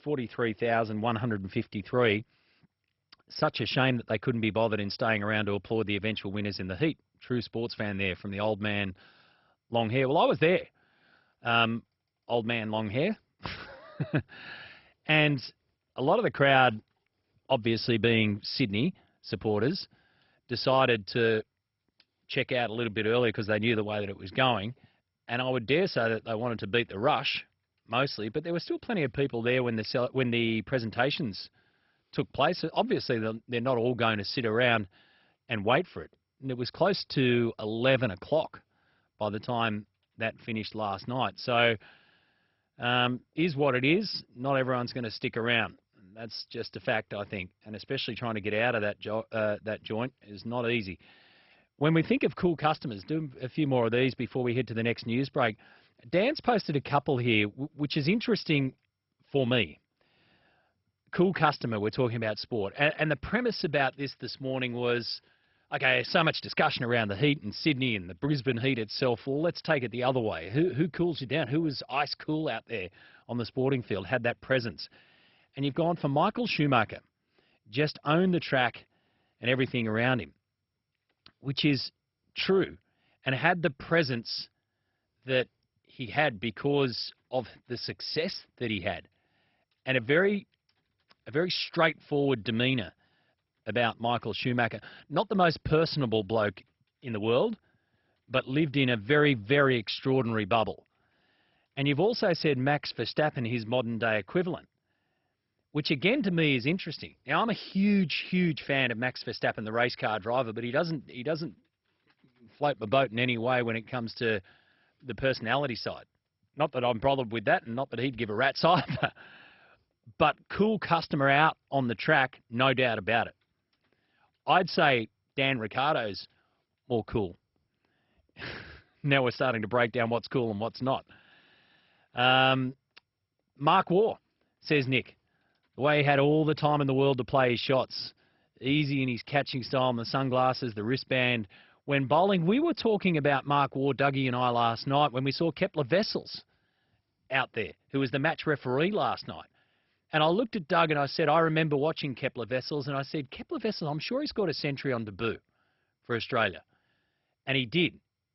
Such a shame that they couldn't be bothered in staying around to applaud the eventual winners in the Heat. True sports fan there from the old man, long hair. Well, I was there. Um, Old man, long hair, and a lot of the crowd, obviously being Sydney supporters, decided to check out a little bit earlier because they knew the way that it was going, and I would dare say that they wanted to beat the rush, mostly. But there were still plenty of people there when the when the presentations took place. Obviously, they're not all going to sit around and wait for it. And it was close to eleven o'clock by the time that finished last night. So. Um, is what it is, not everyone's going to stick around. That's just a fact, I think. And especially trying to get out of that jo- uh, that joint is not easy. When we think of cool customers, do a few more of these before we head to the next news break. Dan's posted a couple here, w- which is interesting for me. Cool customer, we're talking about sport. And, and the premise about this this morning was. Okay, so much discussion around the heat in Sydney and the Brisbane heat itself. Well, let's take it the other way. Who who cools you down? Who was ice cool out there on the sporting field? Had that presence. And you've gone for Michael Schumacher, just owned the track and everything around him, which is true. And had the presence that he had because of the success that he had, and a very, a very straightforward demeanor about Michael Schumacher, not the most personable bloke in the world, but lived in a very very extraordinary bubble. And you've also said Max Verstappen his modern day equivalent, which again to me is interesting. Now I'm a huge huge fan of Max Verstappen the race car driver, but he doesn't he doesn't float my boat in any way when it comes to the personality side. Not that I'm bothered with that and not that he'd give a rat's eye, but cool customer out on the track, no doubt about it. I'd say Dan Ricardo's more cool. now we're starting to break down what's cool and what's not. Um, Mark War says Nick, the way he had all the time in the world to play his shots, easy in his catching style, and the sunglasses, the wristband when bowling. We were talking about Mark War, Dougie and I last night when we saw Kepler Vessels out there, who was the match referee last night. And I looked at Doug and I said, I remember watching Kepler Vessels. And I said, Kepler Vessels, I'm sure he's got a century on Debut for Australia. And he did.